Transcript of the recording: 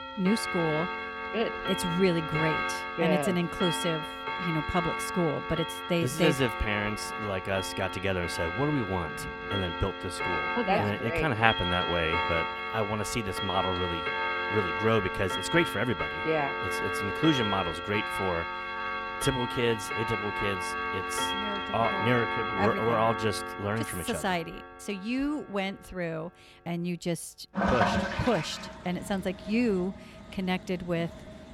new school Good. it's really great Good. and it's an inclusive you know public school but it's they as if parents like us got together and said what do we want and then built this school oh, that's and great. it kind of happened that way but i want to see this model really really grow because it's great for everybody yeah it's it's an inclusion model it's great for typical kids atypical kids it's neurotypical, all, neuro-typical. We're, we're all just learning just from each society. other society so you went through and you just pushed pushed and it sounds like you connected with